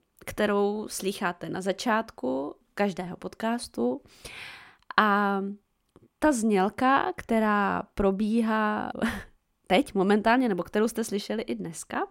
kterou slycháte na začátku každého podcastu a ta znělka, která probíhá teď momentálně, nebo kterou jste slyšeli i dneska,